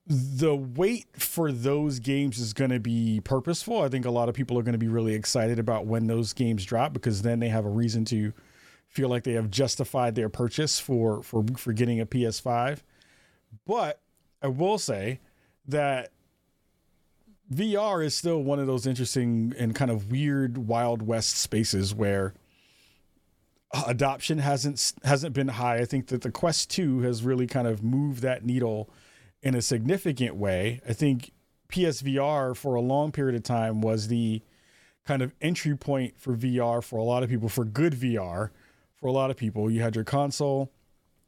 the wait for those games is going to be purposeful i think a lot of people are going to be really excited about when those games drop because then they have a reason to feel like they have justified their purchase for for for getting a PS5 but i will say that vr is still one of those interesting and kind of weird wild west spaces where adoption hasn't hasn't been high i think that the quest 2 has really kind of moved that needle in a significant way i think psvr for a long period of time was the kind of entry point for vr for a lot of people for good vr for a lot of people you had your console